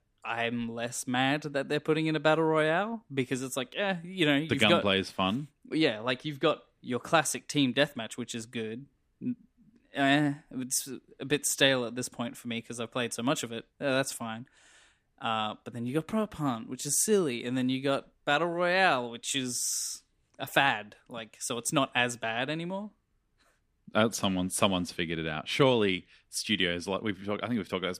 I'm less mad that they're putting in a battle royale because it's like, eh, yeah, you know, the you've gunplay got, is fun. Yeah, like you've got your classic team deathmatch, which is good. Yeah, it's a bit stale at this point for me because I have played so much of it. Oh, that's fine. Uh, but then you got Punt, which is silly, and then you got Battle Royale, which is a fad. Like, so it's not as bad anymore. That's someone, someone's figured it out. Surely studios, like we've talked, I think we've talked about